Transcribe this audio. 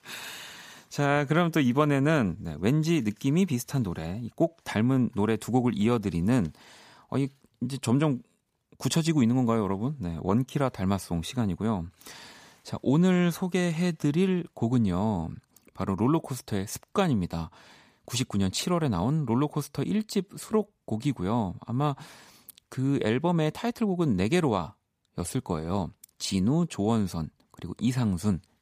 자, 그럼 또 이번에는 네, 왠지 느낌이 비슷한 노래, 꼭 닮은 노래 두 곡을 이어드리는, 어이, 이제 점점 굳혀지고 있는 건가요, 여러분? 네, 원키라 닮았송 시간이고요. 자, 오늘 소개해드릴 곡은요, 바로 롤러코스터의 습관입니다. 99년 7월에 나온 롤러코스터 1집 수록곡이고요. 아마 그 앨범의 타이틀곡은 네게로와였을 거예요. 진우, 조원선, 그리고 이상순,